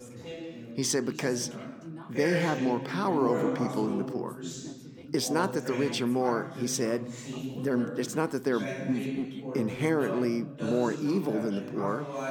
he said because they have more power over people than the poor it's not that the rich are more he said they're it's not that they're Inherently more evil than the poor,